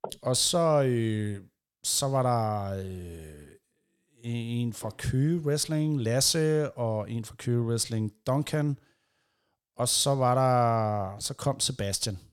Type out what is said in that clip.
og så, øh, så var der øh, en fra Kø Wrestling, Lasse, og en fra Kø Wrestling, Duncan. Og så var der, så kom Sebastian.